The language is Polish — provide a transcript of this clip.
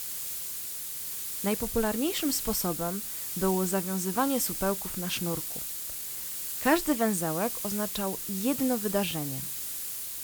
Najpopularniejszym sposobem było zawiązywanie supełków na sznurku. Każdy węzełek oznaczał jedno wydarzenie.